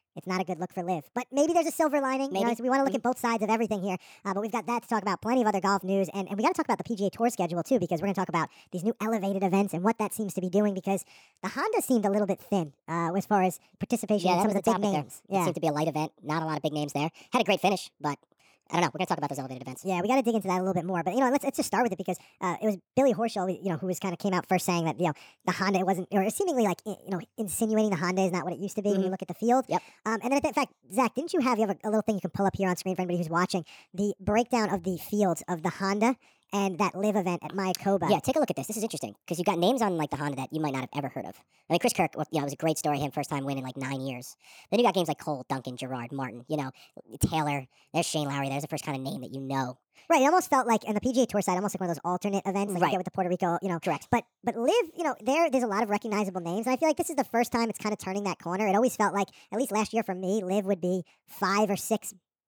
It's not a good look for Live, but maybe there's a silver lining. Maybe you know, we want to look mm-hmm. at both sides of everything here. Uh, but we've got that to talk about. Plenty of other golf news, and and we got to talk about the PGA Tour schedule too, because we're going to talk about these new elevated events and what that seems to be doing. Because the Honda seemed a little bit thin, uh, as far as participation yeah, that in some was of the, the big names there. yeah it seemed to be a light event not a lot of big names there had a great finish but i don't know we're going to talk about those elevated events yeah we got to dig into that a little bit more but you know and let's let's just start with it because uh it was billy horschel you know who was kind of came out first saying that you know the honda it wasn't or seemingly like you know insinuating the honda is not what it used to be mm-hmm. when you look at the field yep um and then at the, in fact Zach, didn't you have you have a, a little thing you can pull up here on screen for anybody who's watching the breakdown of the fields of the Honda and that live event at Mayakoba. Yeah, take a look at this. This is interesting because you've got names on like the Honda that you might not have ever heard of. I mean, Chris Kirk, well you know, it was a great story, him first time win in like nine years. But then you got games like Cole, Duncan, Gerard, Martin, you know, Taylor, there's Shane Lowry, there's the first kind of name that you know right it almost felt like in the pga tour side almost like one of those alternate events like right. you get with the puerto rico you know correct but but live you know there there's a lot of recognizable names and i feel like this is the first time it's kind of turning that corner it always felt like at least last year for me live would be five or six